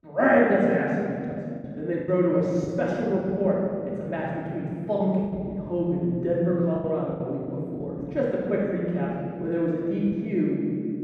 brand his ass if he doesn't. Then they throw to a special report it's a match between Funk and Hogan in Denver, Colorado, a week before. Just a quick recap where there was a DQ,